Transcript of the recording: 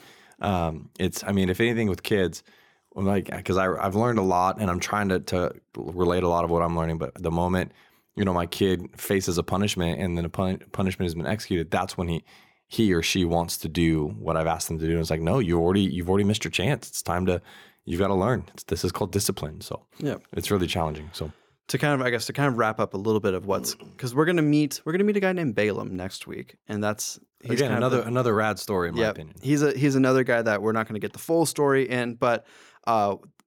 um, it's, I mean, if anything with kids, I'm like, because I've learned a lot, and I'm trying to, to relate a lot of what I'm learning. But the moment you know my kid faces a punishment, and then a pun, punishment has been executed, that's when he. He or she wants to do what I've asked them to do. And It's like, no, you already, you've already missed your chance. It's time to, you've got to learn. It's, this is called discipline. So, yeah, it's really challenging. So, to kind of, I guess, to kind of wrap up a little bit of what's because we're gonna meet, we're gonna meet a guy named Balaam next week, and that's he's again kind another of the, another rad story in yep, my opinion. He's a he's another guy that we're not gonna get the full story in, but uh,